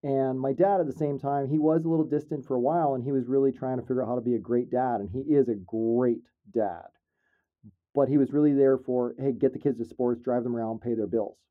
And my dad, at the same time, he was a little distant for a while. And he was really trying to figure out how to be a great dad. And he is a great dad. But he was really there for, hey, get the kids to sports, drive them around, pay their bills.